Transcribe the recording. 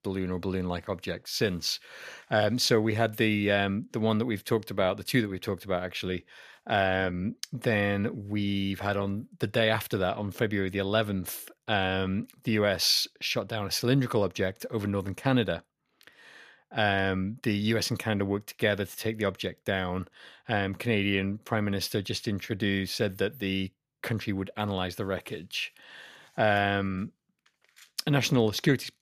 balloon or balloon-like objects since. Um, so we had the um, the one that we've talked about, the two that we've talked about, actually. Um, then we've had on the day after that, on February the 11th, um, the US shot down a cylindrical object over northern Canada. Um, the US and Canada worked together to take the object down. Um, Canadian Prime Minister just introduced said that the Country would analyze the wreckage. Um, a national security